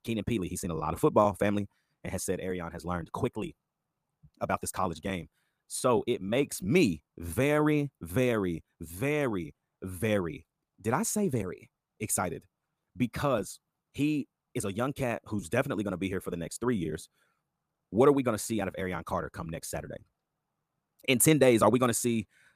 Keenan Peeley, he's seen a lot of football family, and has said Arion has learned quickly about this college game. So it makes me very, very, very, very—did I say very—excited because he. Is a young cat who's definitely going to be here for the next three years. What are we going to see out of Arion Carter come next Saturday? In ten days, are we going to see